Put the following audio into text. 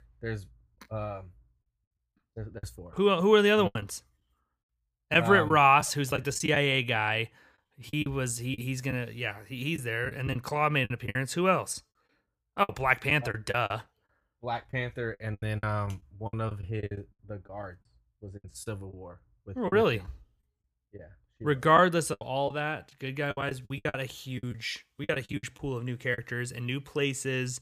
there, there's four. Who who are the other yeah. ones? Everett um, Ross, who's like the CIA guy. He was he he's gonna yeah, he, he's there. And then Claw made an appearance. Who else? Oh, Black Panther, I, duh. Black Panther and then um one of his the guards was in civil war with Oh Peter. really? Yeah regardless of all that good guy wise we got a huge we got a huge pool of new characters and new places